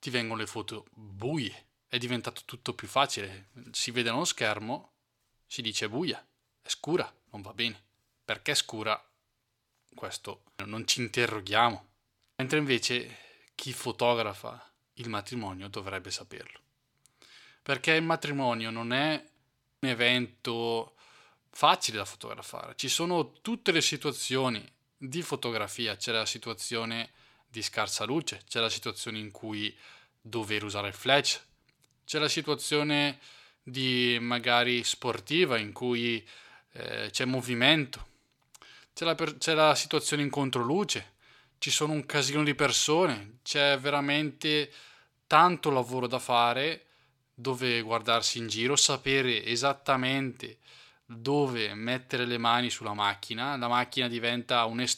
ti vengono le foto buie. È diventato tutto più facile. Si vede allo schermo, si dice buia, è scura, non va bene. Perché è scura? Questo non ci interroghiamo. Mentre invece, chi fotografa il matrimonio dovrebbe saperlo. Perché il matrimonio non è evento facile da fotografare ci sono tutte le situazioni di fotografia c'è la situazione di scarsa luce c'è la situazione in cui dover usare il flash c'è la situazione di magari sportiva in cui eh, c'è movimento c'è la, per- c'è la situazione in controluce ci sono un casino di persone c'è veramente tanto lavoro da fare dove guardarsi in giro, sapere esattamente dove mettere le mani sulla macchina. La macchina diventa